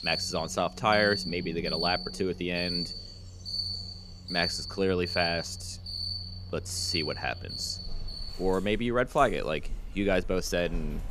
Max is on soft tires. Maybe they get a lap or two at the end. Max is clearly fast. Let's see what happens. Or maybe you red flag it, like you guys both said, and